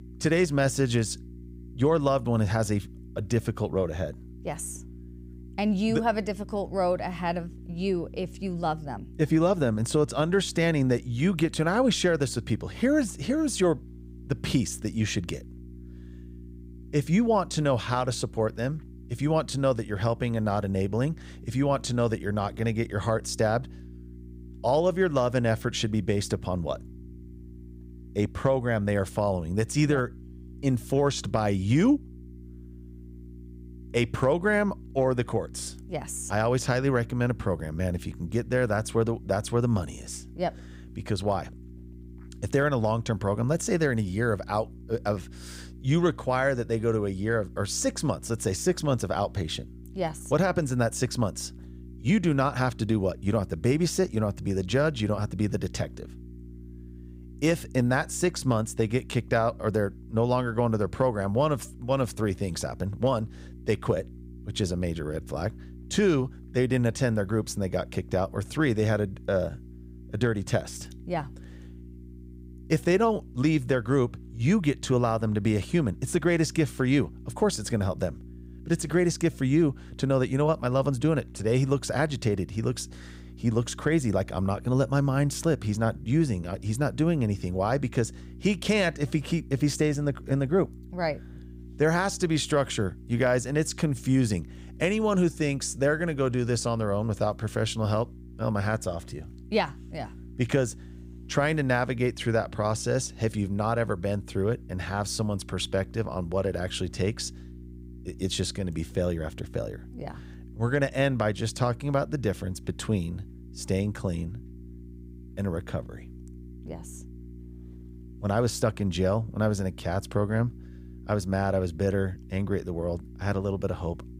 today's message is, your loved one has a a difficult road ahead. Yes. And you have a difficult road ahead of you if you love them. If you love them. And so it's understanding that you get to, and I always share this with people. Here is here is your the piece that you should get. If you want to know how to support them, if you want to know that you're helping and not enabling, if you want to know that you're not going to get your heart stabbed, all of your love and effort should be based upon what? A program they are following that's either enforced by you. A program or the courts. Yes. I always highly recommend a program, man. If you can get there, that's where the that's where the money is. Yep. Because why? If they're in a long-term program, let's say they're in a year of out of you require that they go to a year of or six months, let's say six months of outpatient. Yes. What happens in that six months? You do not have to do what? You don't have to babysit, you don't have to be the judge, you don't have to be the detective if in that 6 months they get kicked out or they're no longer going to their program one of one of three things happened. one they quit which is a major red flag two they didn't attend their groups and they got kicked out or three they had a, a a dirty test yeah if they don't leave their group you get to allow them to be a human it's the greatest gift for you of course it's going to help them but it's the greatest gift for you to know that you know what my loved one's doing. It today he looks agitated. He looks, he looks crazy. Like I'm not going to let my mind slip. He's not using. Uh, he's not doing anything. Why? Because he can't if he keep if he stays in the in the group. Right. There has to be structure, you guys, and it's confusing. Anyone who thinks they're going to go do this on their own without professional help, well, my hat's off to you. Yeah, yeah. Because trying to navigate through that process, if you've not ever been through it, and have someone's perspective on what it actually takes. It's just going to be failure after failure. Yeah. We're going to end by just talking about the difference between staying clean and a recovery. Yes. When I was stuck in jail, when I was in a CATS program, I was mad. I was bitter, angry at the world. I had a little bit of hope.